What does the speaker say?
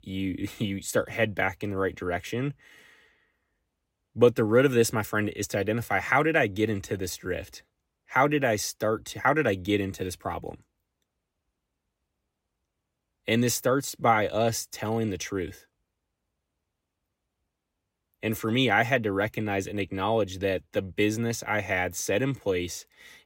you, you start head back in the right direction but the root of this my friend is to identify how did i get into this drift how did i start to, how did i get into this problem and this starts by us telling the truth and for me I had to recognize and acknowledge that the business I had set in place